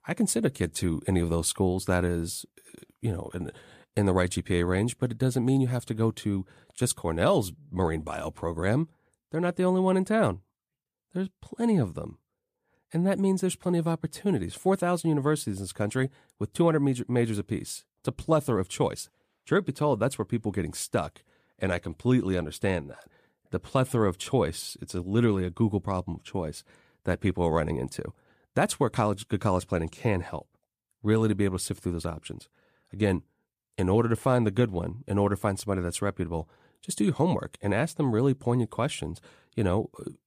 I can send a kid to any of those schools that is, you know, in the, in the right GPA range, but it doesn't mean you have to go to just Cornell's marine bio program. They're not the only one in town. There's plenty of them, and that means there's plenty of opportunities. Four thousand universities in this country with two hundred major, majors apiece. It's a plethora of choice. Truth to be told, that's where people are getting stuck. And I completely understand that the plethora of choice—it's a literally a Google problem of choice—that people are running into. That's where college good college planning can help, really, to be able to sift through those options. Again, in order to find the good one, in order to find somebody that's reputable, just do your homework and ask them really poignant questions. You know,